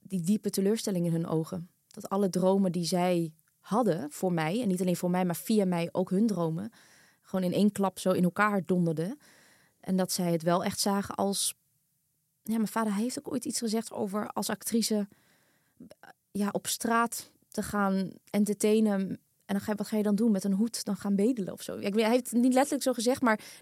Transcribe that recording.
die diepe teleurstelling in hun ogen. Dat alle dromen die zij hadden voor mij en niet alleen voor mij, maar via mij ook hun dromen gewoon in één klap zo in elkaar donderden. En dat zij het wel echt zagen als ja, mijn vader heeft ook ooit iets gezegd over als actrice ja, op straat te gaan entertainen. En dan ga je, wat ga je dan doen met een hoed? Dan gaan bedelen of zo. Weet, hij heeft het niet letterlijk zo gezegd, maar